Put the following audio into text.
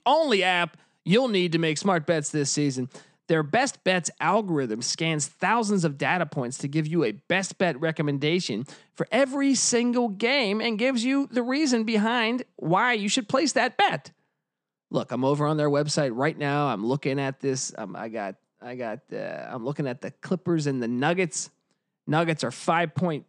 only app you'll need to make smart bets this season. Their best bets algorithm scans thousands of data points to give you a best bet recommendation for every single game and gives you the reason behind why you should place that bet. Look, I'm over on their website right now. I'm looking at this. Um, I got I got uh, I'm looking at the clippers and the nuggets. Nuggets are five point